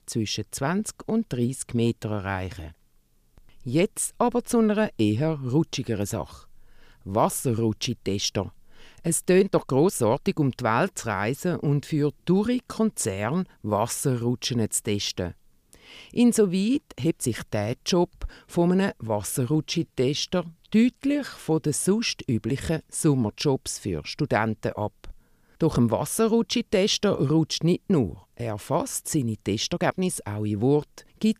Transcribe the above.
zwischen 20 und 30 Meter erreichen. Jetzt aber zu einer eher rutschigeren Sache. Wasserrutschitester. Es tönt doch grossartig, um die Welt zu reisen und für Touring-Konzern Wasserrutschen zu testen. Insoweit hebt sich der Job eines Wasserrutschitester deutlich von den sonst üblichen Sommerjobs für Studenten ab. Doch ein Wasserrutsch-Tester rutscht nicht nur, erfasst seine Testergebnisse auch in Wort,